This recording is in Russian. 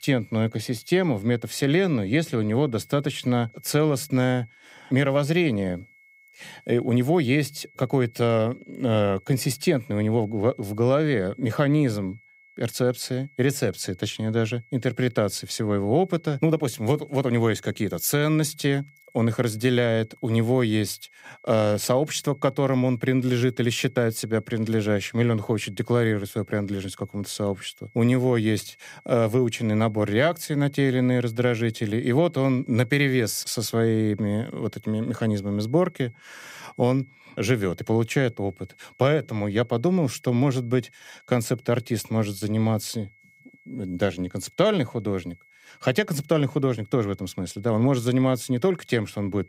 экосистему в метавселенную, если у него достаточно целостное мировоззрение, И у него есть какой-то э, консистентный у него в, в голове механизм перцепции, рецепции, точнее даже интерпретации всего его опыта. Ну, допустим, вот вот у него есть какие-то ценности. Он их разделяет, у него есть э, сообщество, к которому он принадлежит или считает себя принадлежащим, или он хочет декларировать свою принадлежность к какому-то сообществу. У него есть э, выученный набор реакций на те или иные раздражители, и вот он наперевес со своими вот этими механизмами сборки, он живет и получает опыт. Поэтому я подумал, что, может быть, концепт-артист может заниматься, даже не концептуальный художник, Хотя концептуальный художник тоже в этом смысле, да, он может заниматься не только тем, что он будет